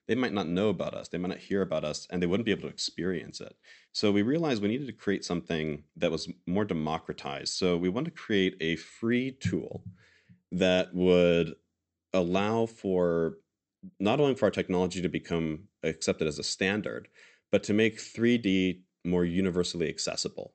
they might not know about us, they might not hear about us, and they wouldn't be able to experience it. So we realized we needed to create something that was more democratized. So we want to create a free tool that would allow for not only for our technology to become accepted as a standard, but to make 3D more universally accessible